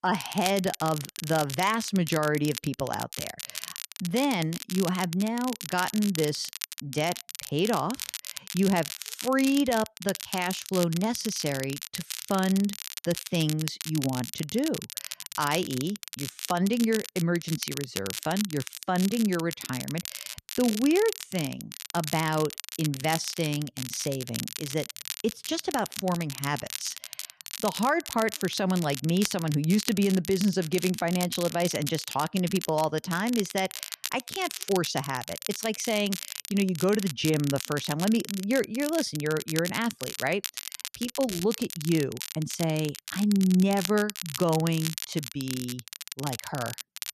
ahead of the vast majority of people out there. Then you have now gotten this debt paid off. You have freed up the cash flow necessary to fund. The things you want to do, i.e., you're funding your emergency reserve fund, you're funding your retirement. The weird thing about investing and saving is that it's just about forming habits. The hard part for someone like me, someone who used to be in the business of giving financial advice and just talking to people all the time, is that I can't force a habit. It's like saying, you know, you go to the gym the first time, let me, you're, you're, listen, you're, you're an athlete, right? people look at you and say i'm never going to be like her